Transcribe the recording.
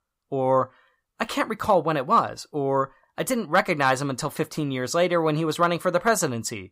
or i can't recall when it was or i didn't recognize him until 15 years later when he was running for the presidency